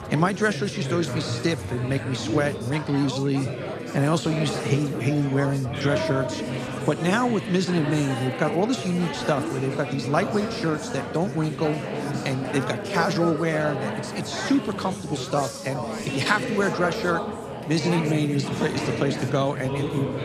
And my dress shirts used to always be stiff and make me sweat and wrinkle easily, and I also used hate, hated wearing dress shirts. But now with Mizzen and Main, they've got all this unique stuff where they've got these lightweight shirts that don't wrinkle and they've got casual wear and it's it's super comfortable stuff. And if you have to wear a dress shirt, Mizzen and Main is the, pla- is the place to go. And if